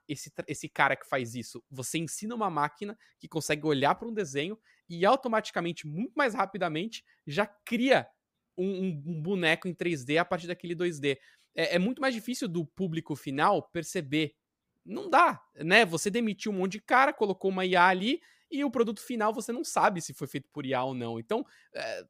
esse, esse cara que faz isso, você ensina uma máquina que consegue olhar para um desenho e automaticamente, muito mais rapidamente, já cria um, um, um boneco em 3D a partir daquele 2D. É, é muito mais difícil do público final perceber. Não dá, né? Você demitiu um monte de cara, colocou uma IA ali e o produto final você não sabe se foi feito por IA ou não. Então